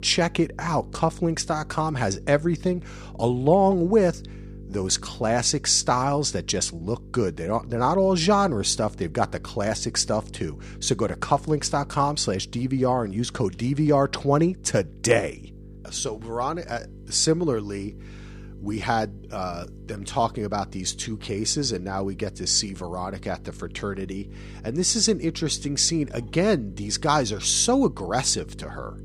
Check it out. Cufflinks.com has everything along with. Those classic styles that just look good. They don't, they're not all genre stuff. They've got the classic stuff too. So go to cufflinks.com slash DVR and use code DVR20 today. So, Veronica, similarly, we had uh, them talking about these two cases, and now we get to see Veronica at the fraternity. And this is an interesting scene. Again, these guys are so aggressive to her.